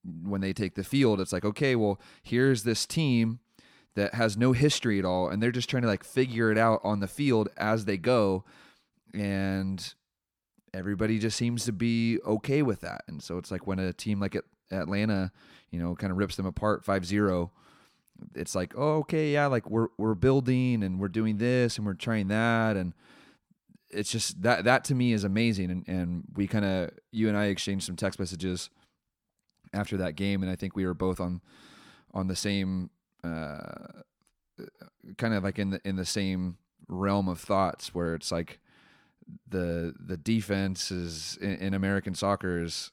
when they take the field, it's like okay. Well, here's this team that has no history at all, and they're just trying to like figure it out on the field as they go, and everybody just seems to be okay with that. And so it's like when a team like at, Atlanta, you know, kind of rips them apart five zero, it's like oh, okay, yeah, like we're we're building and we're doing this and we're trying that, and it's just that that to me is amazing. And and we kind of you and I exchanged some text messages. After that game, and I think we were both on on the same uh, kind of like in the in the same realm of thoughts, where it's like the the defense is in, in American soccer is